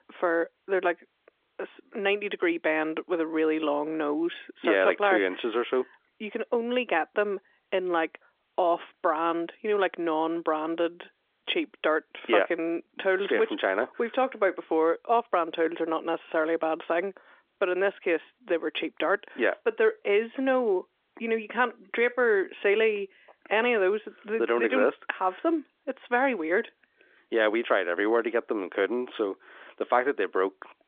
for, they're like, 90 degree bend with a really long nose. So yeah, like two inches or so. You can only get them in like off brand, you know, like non branded cheap dirt fucking yeah. tools. Stayed which from China. We've talked about before, off brand tools are not necessarily a bad thing. But in this case, they were cheap dirt. Yeah. But there is no, you know, you can't, Draper, Sealy, any of those, they, they don't they exist. Don't have them. It's very weird. Yeah, we tried everywhere to get them and couldn't. So the fact that they broke.